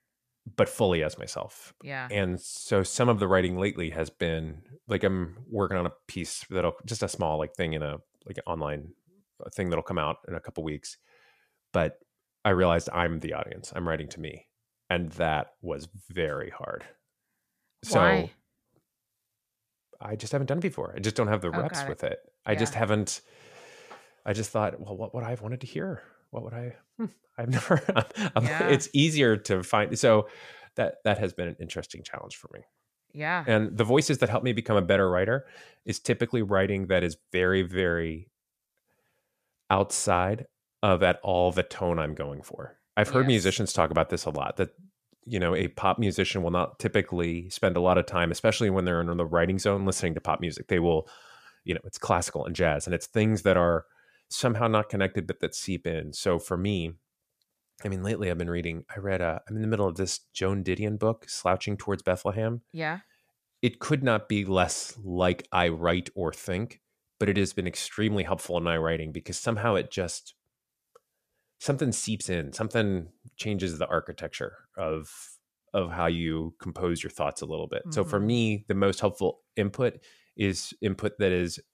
but fully as myself. Yeah. And so some of the writing lately has been like I'm working on a piece that'll just a small like thing in a like online thing that'll come out in a couple weeks. But I realized I'm the audience. I'm writing to me. And that was very hard. Why? So I just haven't done it before. I just don't have the oh, reps it. with it. Yeah. I just haven't I just thought, well, what would I have wanted to hear? What would I I've never yeah. it's easier to find. So that that has been an interesting challenge for me. Yeah. And the voices that help me become a better writer is typically writing that is very, very outside of at all the tone I'm going for. I've heard yes. musicians talk about this a lot that, you know, a pop musician will not typically spend a lot of time, especially when they're in the writing zone listening to pop music. They will, you know, it's classical and jazz and it's things that are somehow not connected but that seep in so for me i mean lately i've been reading i read a, i'm in the middle of this joan didion book slouching towards bethlehem yeah it could not be less like i write or think but it has been extremely helpful in my writing because somehow it just something seeps in something changes the architecture of of how you compose your thoughts a little bit mm-hmm. so for me the most helpful input is input that is